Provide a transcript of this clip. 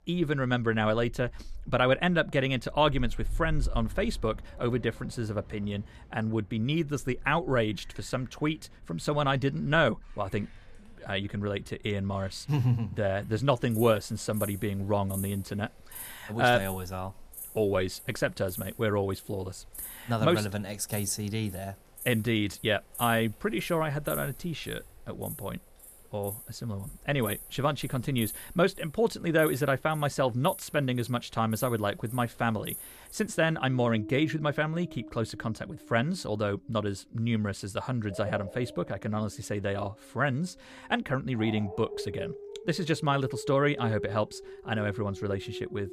even remember an hour later. But I would end up getting into arguments with friends on Facebook over differences of opinion and would be needlessly outraged for some tweet from someone I didn't know. Well, I think uh, you can relate to Ian Morris there. There's nothing worse than somebody being wrong on the internet. Which uh, they always are. Always. Except us, mate. We're always flawless. Another Most, relevant XKCD there. Indeed. Yeah. I'm pretty sure I had that on a t shirt at one point. Or a similar one. Anyway, Shivanchi continues. Most importantly, though, is that I found myself not spending as much time as I would like with my family. Since then, I'm more engaged with my family, keep closer contact with friends, although not as numerous as the hundreds I had on Facebook. I can honestly say they are friends, and currently reading books again. This is just my little story. I hope it helps. I know everyone's relationship